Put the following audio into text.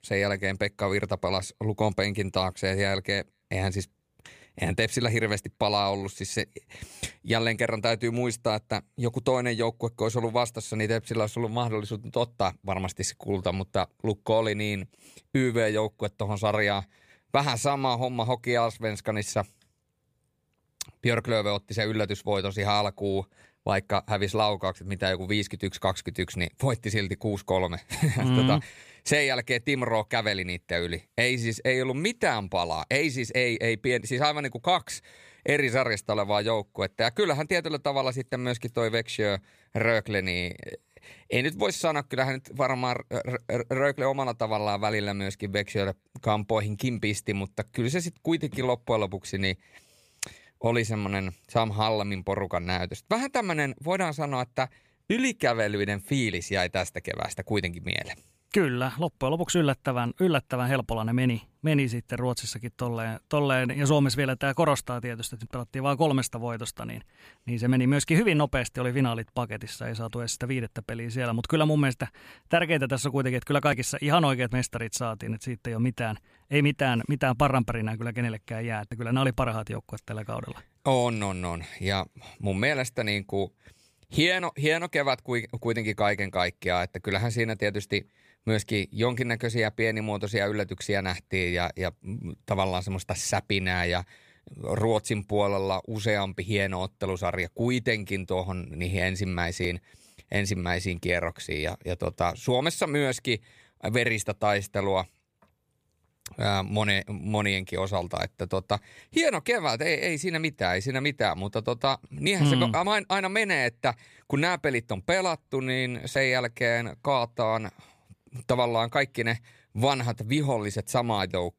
sen jälkeen Pekka Virtapalas Lukon penkin taakse ja sen jälkeen eihän siis Eihän Tepsillä hirveästi palaa ollut. Siis se, jälleen kerran täytyy muistaa, että joku toinen joukkue, kun olisi ollut vastassa, niin Tepsillä olisi ollut mahdollisuus ottaa varmasti se kulta, mutta Lukko oli niin yv joukkue tuohon sarjaan. Vähän sama homma Hoki Alsvenskanissa. Björklööve otti sen yllätysvoiton siihen alkuun vaikka hävisi laukaukset, mitä joku 51-21, niin voitti silti 6-3. Mm. <tota, sen jälkeen Tim Rowe käveli niiden yli. Ei siis ei ollut mitään palaa. Ei siis, ei, ei pieni, siis aivan niin kuin kaksi eri sarjasta olevaa joukkuetta. Ja kyllähän tietyllä tavalla sitten myöskin toi Vexjö Rögle, niin ei nyt voi sanoa, kyllähän nyt varmaan Rögle omalla tavallaan välillä myöskin Vexjölle kampoihin kimpisti, mutta kyllä se sitten kuitenkin loppujen lopuksi niin oli semmoinen Sam Hallamin porukan näytös. Vähän tämmöinen, voidaan sanoa, että ylikävelyiden fiilis jäi tästä keväästä kuitenkin mieleen. Kyllä, loppujen lopuksi yllättävän, yllättävän helpolla ne meni, meni sitten Ruotsissakin tolleen, tolleen Ja Suomessa vielä tämä korostaa tietysti, että nyt pelattiin vain kolmesta voitosta, niin, niin, se meni myöskin hyvin nopeasti, oli finaalit paketissa, ei saatu edes sitä viidettä peliä siellä. Mutta kyllä mun mielestä tärkeintä tässä kuitenkin, että kyllä kaikissa ihan oikeat mestarit saatiin, että siitä ei ole mitään, ei mitään, mitään paranperinää kyllä kenellekään jää. Että kyllä nämä oli parhaat joukkueet tällä kaudella. On, on, on. Ja mun mielestä niin kuin Hieno, hieno kevät kuitenkin kaiken kaikkiaan, että kyllähän siinä tietysti Myöskin jonkinnäköisiä pienimuotoisia yllätyksiä nähtiin ja, ja tavallaan semmoista säpinää. Ja Ruotsin puolella useampi hieno ottelusarja kuitenkin tuohon niihin ensimmäisiin, ensimmäisiin kierroksiin. Ja, ja tota, Suomessa myöskin veristä taistelua ää, moni, monienkin osalta. Että tota, hieno kevät, ei, ei siinä mitään, ei siinä mitään. Mutta tota, niinhän hmm. se aina menee, että kun nämä pelit on pelattu, niin sen jälkeen kaataan Tavallaan kaikki ne vanhat viholliset samaan